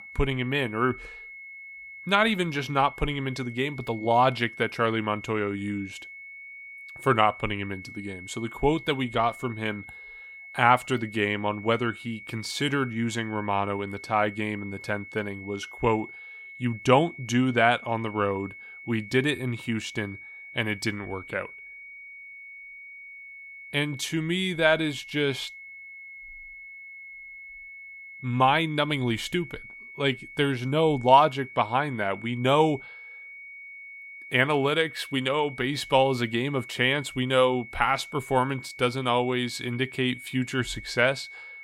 putting him in, or not even just not putting him into the game, but the logic that Charlie Montoyo used for not putting him into the game. So the quote that we got from him after the game on whether he considered using Romano in the tie game in the 10th inning was, quote, "You don't do that on the road. We did it in Houston and it didn't work out." And to me that is just mind-numbingly stupid. Like there's no logic behind that. We know Analytics, we know baseball is a game of chance. We know past performance doesn't always indicate future success.